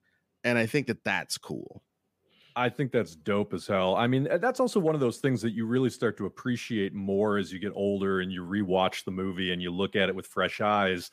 And I think that that's cool i think that's dope as hell i mean that's also one of those things that you really start to appreciate more as you get older and you re-watch the movie and you look at it with fresh eyes